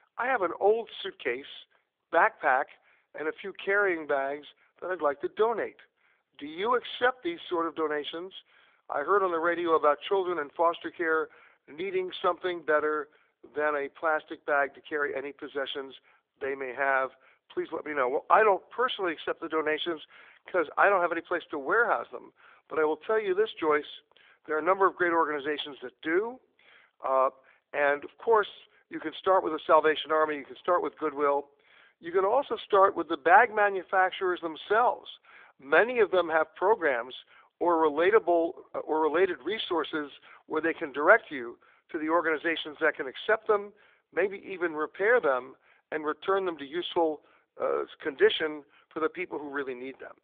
I have an old suitcase, backpack, and a few carrying bags. That I'd like to donate. Do you accept these sort of donations? I heard on the radio about children in foster care needing something better than a plastic bag to carry any possessions they may have. Please let me know. Well, I don't personally accept the donations because I don't have any place to warehouse them. But I will tell you this, Joyce there are a number of great organizations that do. Uh, and of course, you can start with the Salvation Army, you can start with Goodwill. You can also start with the bag manufacturers themselves. Many of them have programs or relatable or related resources where they can direct you to the organizations that can accept them, maybe even repair them and return them to useful uh, condition for the people who really need them.